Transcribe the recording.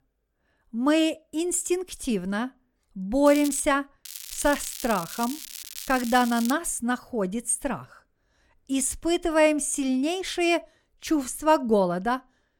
Мы инстинктивно боремся со страхом, когда на нас находит страх. Испытываем сильнейшие чувства голода,